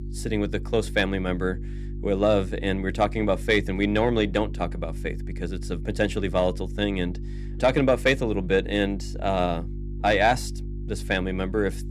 sitting with a close family member who I love, and we were talking about faith, and we normally don't talk about faith because it's a potentially volatile thing, and talking about faith a little bit. And uh, I asked this family member if